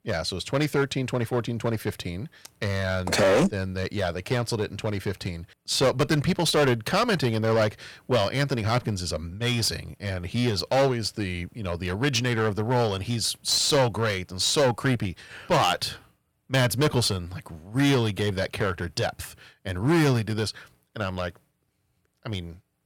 Yeah, so it was 2013, 2014, 2015 and okay. then they yeah, they canceled it in 2015. So but then people started commenting and they're like, "Well, Anthony Hopkins is amazing and he is always the, you know, the originator of the role and he's so great and so creepy. But Mads Mikkelsen like really gave that character depth and really did this." And I'm like, "I mean,